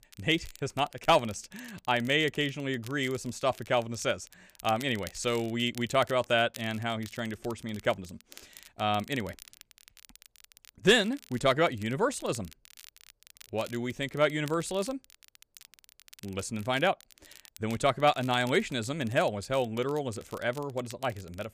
Nate is not a Calvinist. I may occasionally agree with some stuff a Calvinist says. Um, Anyway, so we we talk about that and how he's trying to force me into Calvinism. Um, Anyway, then we talk about universalism. What do we think about universalism? Listen and find out. Then we talk about annihilationism in hell. Is hell literal? Is it forever? What is it like? Is it